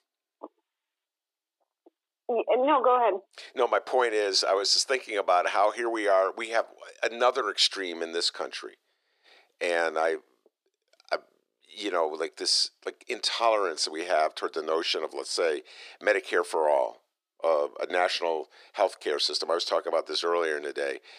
No, my point is I was just thinking about how here we are, we have another extreme in this country. And I I you know like this like intolerance that we have toward the notion of let's say medicare for all uh, a national health care system i was talking about this earlier in the day